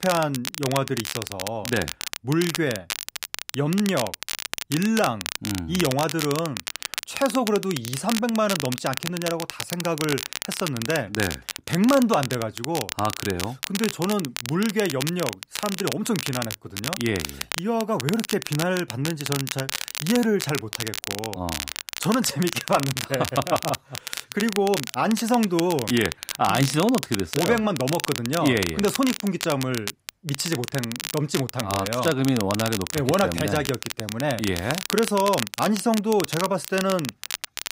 영화들이 있어서 네. 물괴 염력 일랑 음. 이 영화들은 최소 그래도 2, 300만 원 넘지 않겠느냐라고 다 생각을 했었는데, 네. 100만도 안 돼가지고. 아, 그래요? 근데 저는 물괴 염력, 사람들이 엄청 비난했거든요. 예, 예. 이화가 왜 이렇게 비난을 받는지 전 잘, 이해를 잘 못하겠고. 어. 저는 재밌게 봤는데. 그리고 안시성도. 예. 아, 안시성은 어떻게 됐어요? 500만 아. 넘었거든요. 그런 예, 예. 근데 손익분기점을. 미치지 못한 넘지 못한 거예요. 아, 투자금이 워낙에 높았기 네, 워낙 때문에. 워낙 대작이었기 때문에. 예? 그래서 안시성도 제가 봤을 때는